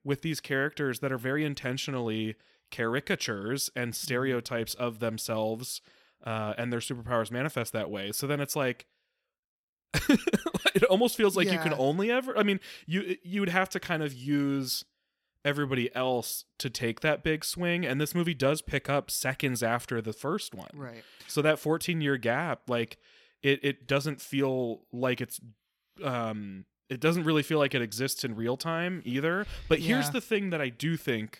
with these characters that are very intentionally caricatures and stereotypes of themselves uh, and their superpowers manifest that way so then it's like it almost feels like yeah. you can only ever i mean you you would have to kind of use Everybody else to take that big swing, and this movie does pick up seconds after the first one. Right. So that fourteen-year gap, like it, it doesn't feel like it's, um, it doesn't really feel like it exists in real time either. But yeah. here's the thing that I do think